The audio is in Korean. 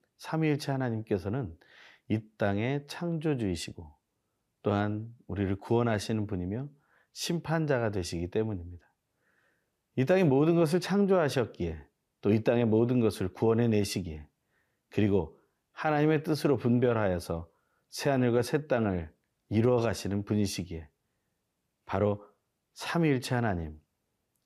삼위일체 하나님께서는 이 땅의 창조주이시고 또한 우리를 구원하시는 분이며 심판자가 되시기 때문입니다. 이 땅의 모든 것을 창조하셨기에 또이 땅의 모든 것을 구원해 내시기에 그리고 하나님의 뜻으로 분별하여서 새 하늘과 새 땅을 이루어 가시는 분이시기에 바로 삼위일체 하나님